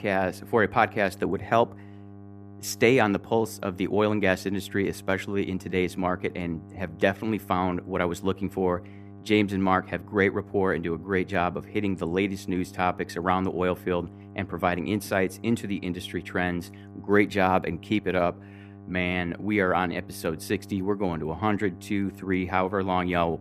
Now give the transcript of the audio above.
for a podcast that would help. Stay on the pulse of the oil and gas industry, especially in today's market, and have definitely found what I was looking for. James and Mark have great rapport and do a great job of hitting the latest news topics around the oil field and providing insights into the industry trends. Great job and keep it up, man. We are on episode 60. We're going to 100, 2, 3, however long y'all